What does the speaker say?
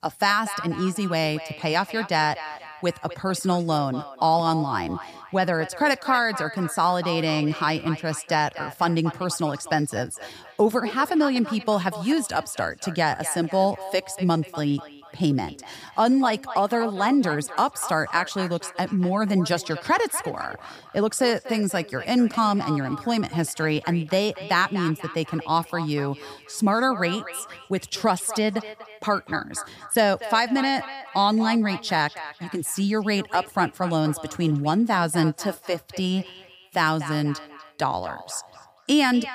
a fast and easy way to pay off your debt with a personal loan all online, whether it's credit cards or consolidating high interest debt or funding personal expenses. Over half a million people have used Upstart to get a simple fixed monthly. Payment. Unlike other lenders, Upstart actually looks at more than just your credit score. It looks at things like your income and your employment history, and they that means that they can offer you smarter rates with trusted partners. So, five minute online rate check. You can see your rate upfront for loans between one thousand to fifty thousand dollars, and